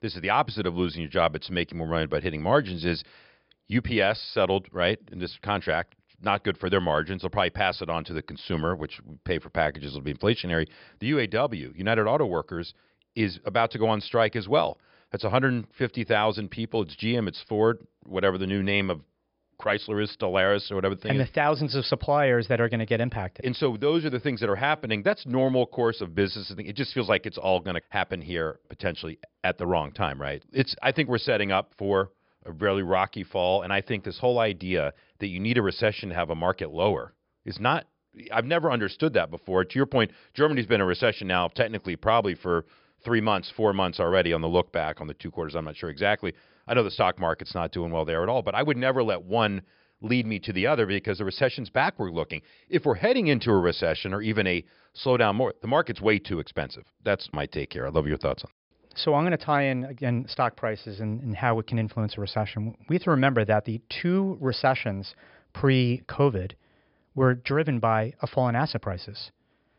this is the opposite of losing your job. It's making more money by hitting margins. Is UPS settled right in this contract? Not good for their margins. They'll probably pass it on to the consumer, which we pay for packages will be inflationary. The UAW, United Auto Workers, is about to go on strike as well. That's 150,000 people. It's GM. It's Ford. Whatever the new name of. Chrysler is Stellaris or whatever the thing, and is. the thousands of suppliers that are going to get impacted. And so those are the things that are happening. That's normal course of business. It just feels like it's all going to happen here potentially at the wrong time, right? It's. I think we're setting up for a really rocky fall. And I think this whole idea that you need a recession to have a market lower is not. I've never understood that before. To your point, Germany's been in a recession now technically probably for three months, four months already on the look back on the two quarters. I'm not sure exactly. I know the stock market's not doing well there at all, but I would never let one lead me to the other because the recession's backward looking. If we're heading into a recession or even a slowdown more, the market's way too expensive. That's my take here. i love your thoughts on that. So I'm going to tie in again stock prices and, and how it can influence a recession. We have to remember that the two recessions pre-COVID were driven by a fall in asset prices.